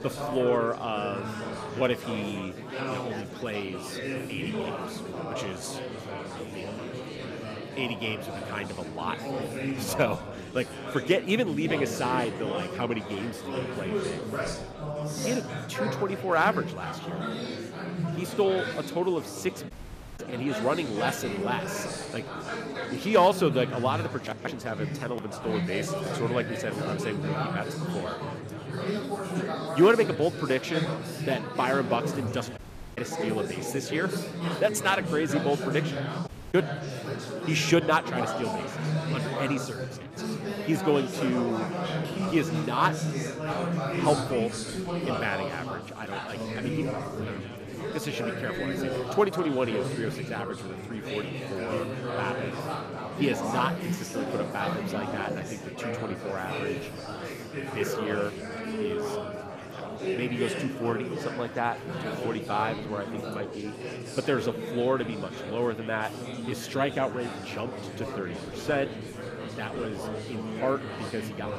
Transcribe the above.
the floor of what if he you know only plays 80 games which is i mean 80 games would be kind of a lot for him so like forget even leaving aside the like how many games is he gonna play thing he had a 224 average last year he stole a total of six bases and he is running less and less like he also, like a lot of the projections, have him 10 11 stolen bases. But, sort of like we said, I was saying with Mookie Betts before, you know, you want to make a bold prediction that Byron Buxton doesn't try to steal a base this year. That's not a crazy bold prediction. He shouldn't. He should not try to steal bases under any circumstances. He's going to, he is not helpful in batting average. I don't like, I mean, he, I don't know. I guess I should be careful when I say there. In 2021, he had a 306 average with a 344 bapip he has not consistently put up baps like that and I think the 224 average this year is I don't know maybe goes 240 something like that 245 is where I think he might be but there's a floor to be much lower than that his strikeout rate jumped to 30 percent that was in part because he got